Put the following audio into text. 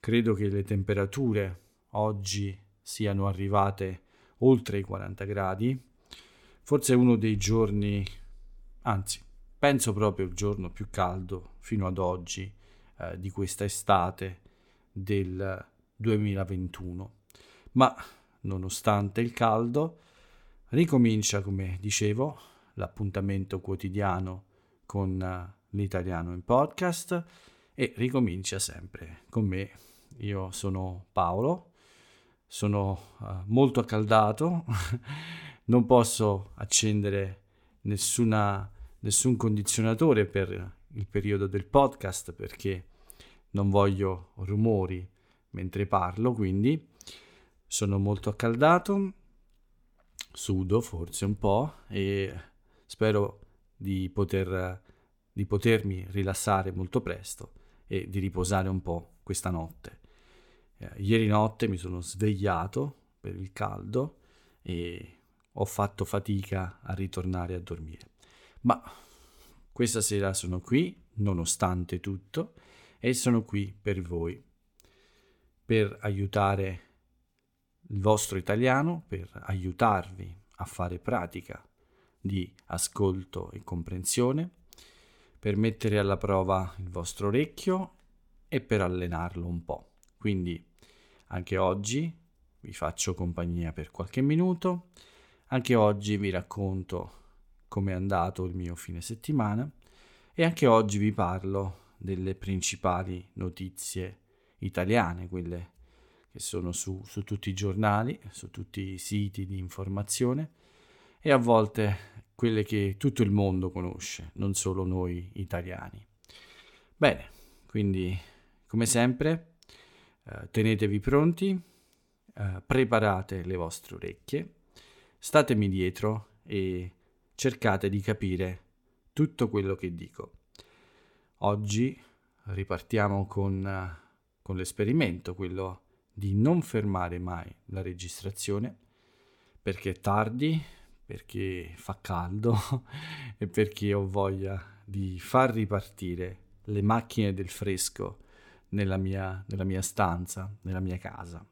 credo che le temperature oggi siano arrivate oltre i 40 gradi forse uno dei giorni anzi penso proprio il giorno più caldo fino ad oggi di questa estate del 2021. Ma nonostante il caldo, ricomincia come dicevo l'appuntamento quotidiano con l'italiano in podcast e ricomincia sempre con me. Io sono Paolo, sono uh, molto accaldato, non posso accendere nessuna, nessun condizionatore per il periodo del podcast perché non voglio rumori mentre parlo, quindi sono molto accaldato, sudo forse un po', e spero di, poter, di potermi rilassare molto presto e di riposare un po' questa notte. Ieri notte mi sono svegliato per il caldo e ho fatto fatica a ritornare a dormire. Ma questa sera sono qui nonostante tutto. E sono qui per voi per aiutare il vostro italiano per aiutarvi a fare pratica di ascolto e comprensione per mettere alla prova il vostro orecchio e per allenarlo un po quindi anche oggi vi faccio compagnia per qualche minuto anche oggi vi racconto come è andato il mio fine settimana e anche oggi vi parlo delle principali notizie italiane, quelle che sono su, su tutti i giornali, su tutti i siti di informazione e a volte quelle che tutto il mondo conosce, non solo noi italiani. Bene, quindi come sempre eh, tenetevi pronti, eh, preparate le vostre orecchie, statemi dietro e cercate di capire tutto quello che dico. Oggi ripartiamo con, con l'esperimento, quello di non fermare mai la registrazione perché è tardi, perché fa caldo e perché ho voglia di far ripartire le macchine del fresco nella mia, nella mia stanza, nella mia casa.